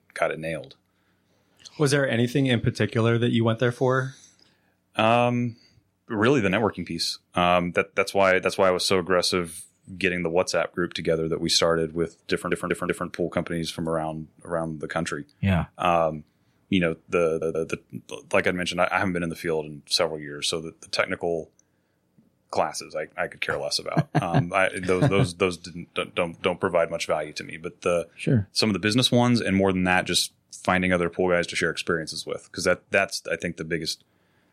got it nailed. Was there anything in particular that you went there for? Um really the networking piece. Um that that's why that's why I was so aggressive getting the WhatsApp group together that we started with different pool companies from around around the country. Yeah. Um you know the the like I mentioned I, I haven't been in the field in several years so the, the technical classes I, I could care less about. Um, I, those those those didn't, don't don't don't provide much value to me, but the sure. some of the business ones and more than that just finding other pool guys to share experiences with because that that's I think the biggest